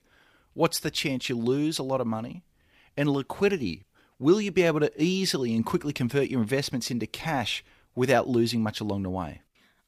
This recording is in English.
what's the chance you lose a lot of money? And liquidity, will you be able to easily and quickly convert your investments into cash without losing much along the way?